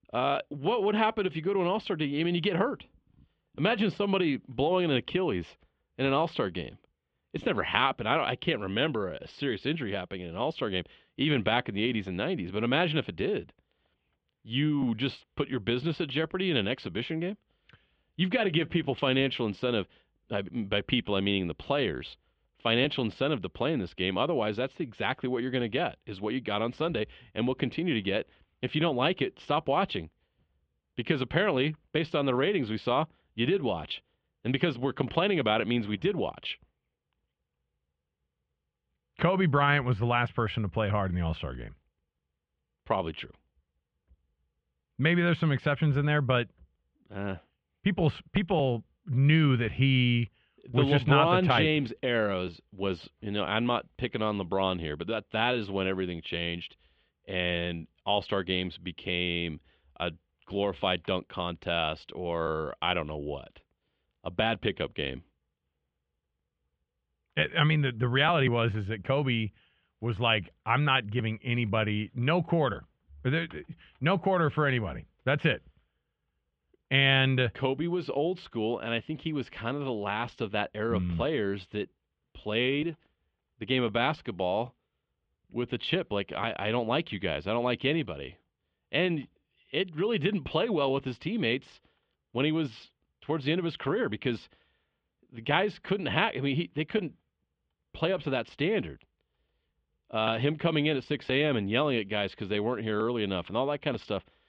Uh, what would happen if you go to an All Star game and you get hurt? Imagine somebody blowing an Achilles in an All Star game it's never happened. I, don't, I can't remember a serious injury happening in an all-star game, even back in the 80s and 90s. but imagine if it did. you just put your business at jeopardy in an exhibition game. you've got to give people financial incentive, by, by people, i mean the players, financial incentive to play in this game. otherwise, that's exactly what you're going to get. is what you got on sunday, and we'll continue to get. if you don't like it, stop watching. because apparently, based on the ratings we saw, you did watch. and because we're complaining about it, means we did watch. Kobe Bryant was the last person to play hard in the All-Star game. Probably true. Maybe there's some exceptions in there, but uh, people people knew that he was just LeBron, not the type. James Arrows was, you know, I'm not picking on LeBron here, but that that is when everything changed and All-Star games became a glorified dunk contest or I don't know what, a bad pickup game. I mean, the, the reality was is that Kobe was like, I'm not giving anybody no quarter. No quarter for anybody. That's it. And Kobe was old school. And I think he was kind of the last of that era of hmm. players that played the game of basketball with a chip. Like, I, I don't like you guys. I don't like anybody. And it really didn't play well with his teammates when he was towards the end of his career because the guys couldn't hack. I mean, he, they couldn't. Play up to that standard. Uh, him coming in at 6 a.m. and yelling at guys because they weren't here early enough and all that kind of stuff.